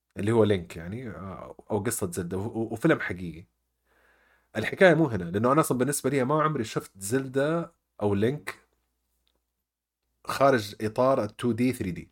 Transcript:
اللي هو لينك يعني أو قصة زلدة وفيلم حقيقي الحكاية مو هنا لأنه أنا أصلاً بالنسبة لي ما عمري شفت زلدة أو لينك خارج إطار ال2 دي 3 دي